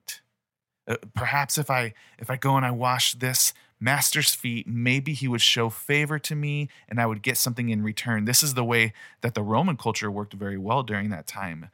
perhaps if i if i go and i wash this Master's feet, maybe he would show favor to me and I would get something in return. This is the way that the Roman culture worked very well during that time.